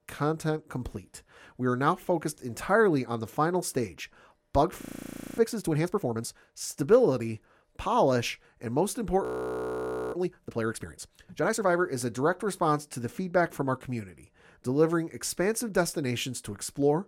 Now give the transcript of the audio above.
content complete. We are now focused entirely on the final stage bug fixes to enhance performance, stability, polish, and most importantly, the player experience. Jedi Survivor is a direct response to the feedback from our community, delivering expansive destinations to explore.